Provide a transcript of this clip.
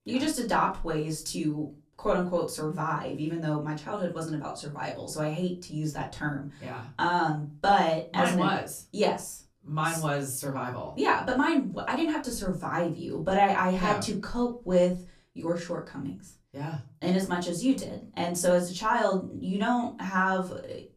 you just adopt ways to "quote unquote" survive, even though my childhood wasn't about survival, so I hate to use that term. Yeah. Um, but Mine as an, was yes. Mine was survival. Yeah, but mine—I didn't have to survive you, but I—I I had no. to cope with your shortcomings. Yeah, and as much as you did, and so as a child, you don't